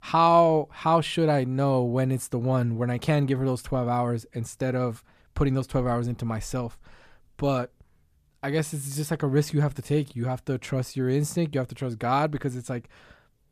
how how should i know when it's the one when i can give her those 12 hours instead of putting those 12 hours into myself but i guess it's just like a risk you have to take you have to trust your instinct you have to trust god because it's like